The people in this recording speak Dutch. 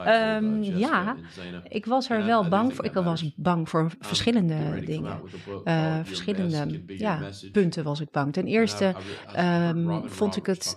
ja ik was er wel bang voor ik was bang voor verschillende dingen uh, verschillende ja was ik bang. Ten eerste, um, vond ik het,